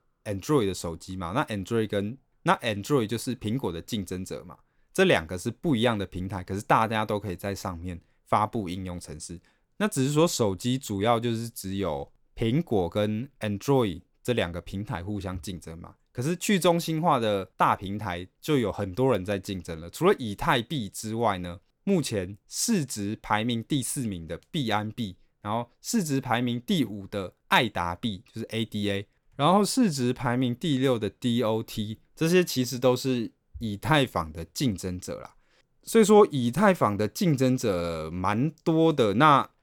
Android 的手机嘛，那 Android 跟那 Android 就是苹果的竞争者嘛，这两个是不一样的平台，可是大家都可以在上面。发布应用程式，那只是说手机主要就是只有苹果跟 Android 这两个平台互相竞争嘛。可是去中心化的大平台就有很多人在竞争了。除了以太币之外呢，目前市值排名第四名的币安币，然后市值排名第五的爱达币就是 ADA，然后市值排名第六的 DOT，这些其实都是以太坊的竞争者啦。所以说，以太坊的竞争者蛮多的。那